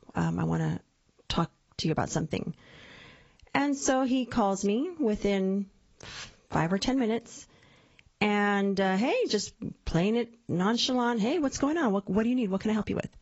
Um, I want to talk to you about something. And so he calls me within f- five or 10 minutes. And uh, hey, just plain it nonchalant. Hey, what's going on? What, what do you need? What can I help you with?